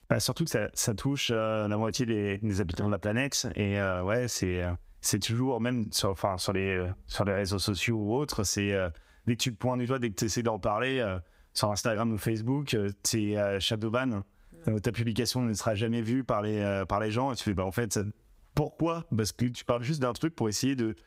bah, surtout que ça ça touche euh, la moitié des, des habitants de la planète et euh, ouais c'est c'est toujours même sur, enfin sur les euh, sur les réseaux sociaux ou autres euh, dès que tu points du doigt dès que tu essaies d'en parler euh, sur Instagram ou Facebook c'est euh, euh, shadowban ta publication ne sera jamais vue par les, euh, par les gens. Et tu fais, bah en fait, ça, pourquoi Parce que tu parles juste d'un truc pour essayer de,